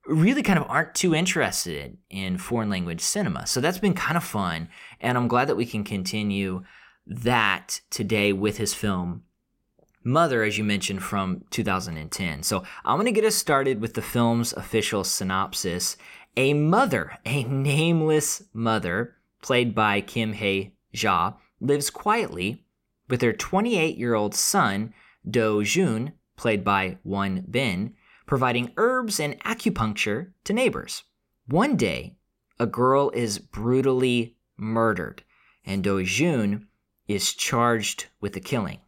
really kind of aren't too interested in foreign language cinema. So that's been kind of fun. And I'm glad that we can continue that today with his film, Mother, as you mentioned, from 2010. So I'm gonna get us started with the film's official synopsis. A mother, a nameless mother, played by Kim Hae-ja, lives quietly. With their 28 year old son, Do Jun, played by Won Bin, providing herbs and acupuncture to neighbors. One day, a girl is brutally murdered, and Do Jun is charged with the killing.